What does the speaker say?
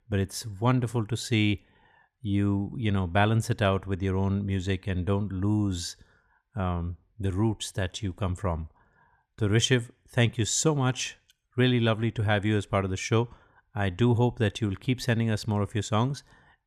but it's wonderful to see you you know balance it out with your own music and don't lose um, the roots that you come from. To so Rishiv, thank you so much. Really lovely to have you as part of the show. I do hope that you'll keep sending us more of your songs.